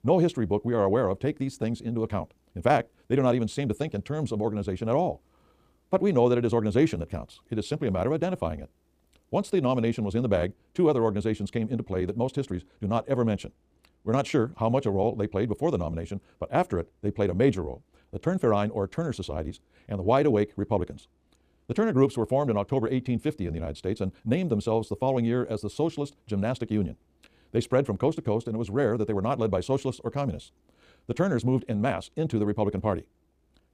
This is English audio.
No history book we are aware of take these things into account. In fact, they do not even seem to think in terms of organization at all. But we know that it is organization that counts. It is simply a matter of identifying it. Once the nomination was in the bag, two other organizations came into play that most histories do not ever mention. We're not sure how much a role they played before the nomination, but after it, they played a major role the Turnverein or Turner Societies and the Wide Awake Republicans. The Turner groups were formed in October 1850 in the United States and named themselves the following year as the Socialist Gymnastic Union. They spread from coast to coast and it was rare that they were not led by socialists or communists. The Turners moved en masse into the Republican Party.